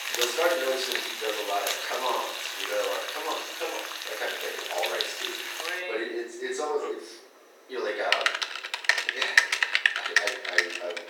you'll start noticing he does a lot of come ons so you know like come on come on that kind of thing it all rights too but it, it's, it's almost it's you know like um, I, I i i'm